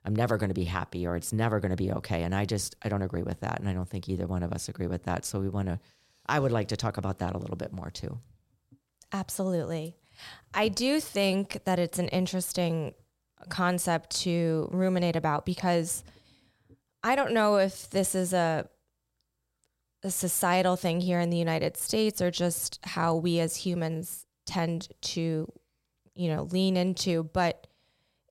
i'm never going to be happy or it's never going to be okay and i just i don't agree with that and i don't think either one of us agree with that so we want to i would like to talk about that a little bit more too absolutely i do think that it's an interesting concept to ruminate about because i don't know if this is a, a societal thing here in the united states or just how we as humans tend to you know lean into but